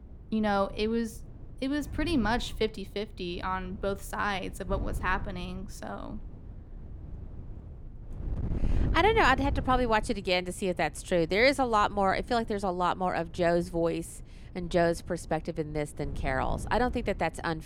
you know it was it was pretty much 50/50 on both sides of what was happening so i don't know i'd have to probably watch it again to see if that's true there is a lot more i feel like there's a lot more of joe's voice and joe's perspective in this than carol's i don't think that that's